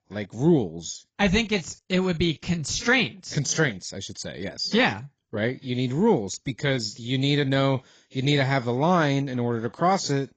like rules. I think it's it would be constraints. Constraints, I should say. Yes. Yeah. Right. You need rules because you need to know you need to have the line in order to cross it.